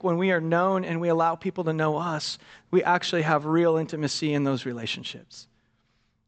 when we are known and we allow people to know us, we actually have real intimacy in those relationships